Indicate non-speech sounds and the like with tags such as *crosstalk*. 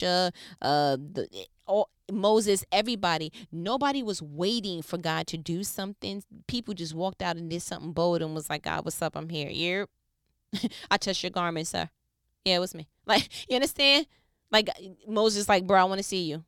uh, the, all, Moses, everybody nobody was waiting for God to do something. People just walked out and did something bold and was like, God, what's up? I'm here. *laughs* I touch your garment, sir. Yeah, it was me. Like, you understand? Like Moses, is like, bro, I wanna see you.